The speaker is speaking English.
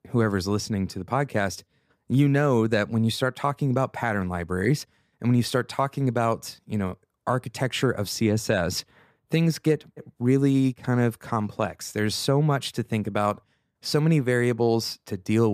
whoever's listening to the podcast, you know that when you start talking about pattern libraries and when you start talking about you know architecture of CSS, things get really kind of complex. There's so much to think about. So many variables to deal